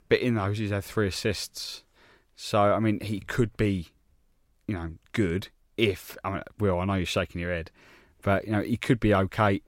but in those, he's had three assists. So, I mean, he could be you know good if I mean, Will, I know you're shaking your head, but you know, he could be okay